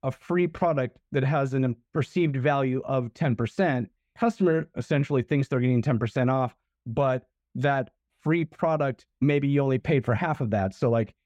a free product that has an perceived value of 10%, customer essentially thinks they're getting 10% off, but that free product, maybe you only paid for half of that. So, like,